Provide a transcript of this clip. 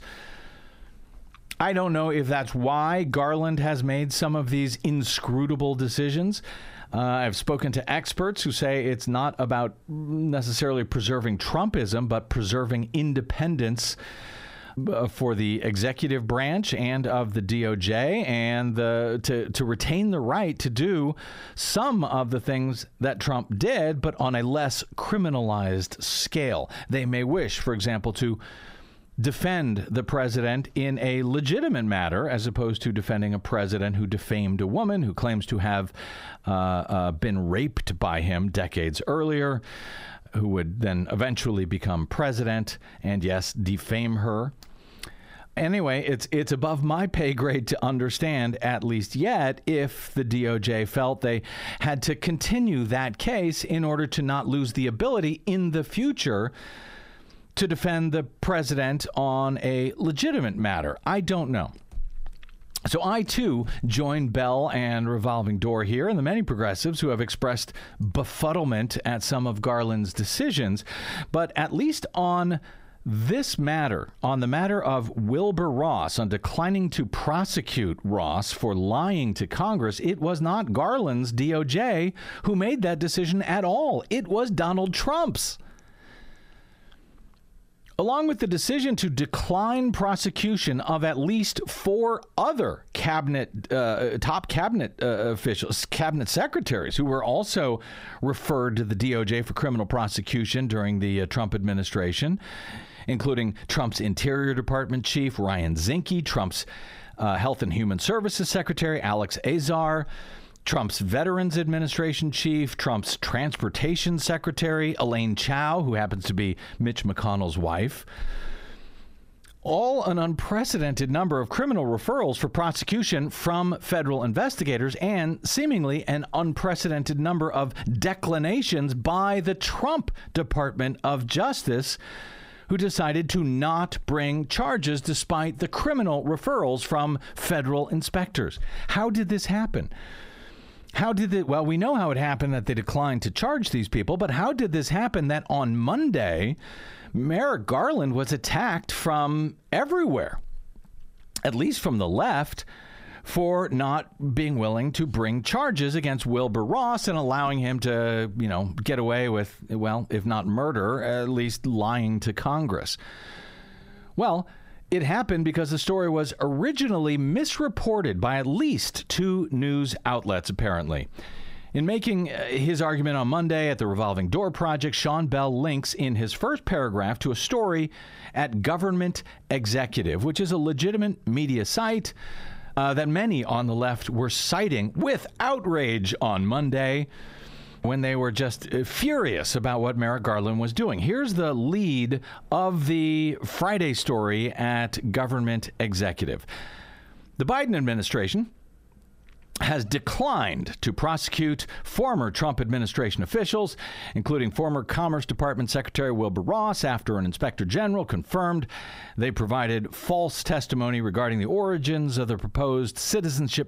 i don't know if that's why garland has made some of these inscrutable decisions uh, i've spoken to experts who say it's not about necessarily preserving trumpism but preserving independence for the executive branch and of the doj and the to to retain the right to do some of the things that Trump did, but on a less criminalized scale. They may wish, for example, to defend the president in a legitimate matter as opposed to defending a president who defamed a woman who claims to have uh, uh, been raped by him decades earlier, who would then eventually become president and, yes, defame her. Anyway, it's it's above my pay grade to understand at least yet if the DOJ felt they had to continue that case in order to not lose the ability in the future to defend the president on a legitimate matter. I don't know. So I too join Bell and revolving door here and the many progressives who have expressed befuddlement at some of Garland's decisions, but at least on this matter on the matter of Wilbur Ross on declining to prosecute Ross for lying to Congress, it was not Garland's DOJ who made that decision at all. It was Donald Trump's. Along with the decision to decline prosecution of at least four other cabinet uh, top cabinet uh, officials, cabinet secretaries who were also referred to the DOJ for criminal prosecution during the uh, Trump administration, including trump's interior department chief ryan zinke trump's uh, health and human services secretary alex azar trump's veterans administration chief trump's transportation secretary elaine chao who happens to be mitch mcconnell's wife all an unprecedented number of criminal referrals for prosecution from federal investigators and seemingly an unprecedented number of declinations by the trump department of justice who decided to not bring charges despite the criminal referrals from federal inspectors? How did this happen? How did it? Well, we know how it happened that they declined to charge these people, but how did this happen that on Monday, Merrick Garland was attacked from everywhere, at least from the left? For not being willing to bring charges against Wilbur Ross and allowing him to, you know, get away with, well, if not murder, at least lying to Congress. Well, it happened because the story was originally misreported by at least two news outlets, apparently. In making his argument on Monday at the Revolving Door Project, Sean Bell links in his first paragraph to a story at Government Executive, which is a legitimate media site. Uh, that many on the left were citing with outrage on Monday when they were just furious about what Merrick Garland was doing. Here's the lead of the Friday story at Government Executive. The Biden administration has declined to prosecute former Trump administration officials, including former Commerce Department Secretary Wilbur Ross, after an inspector general confirmed. They provided false testimony regarding the origins of the proposed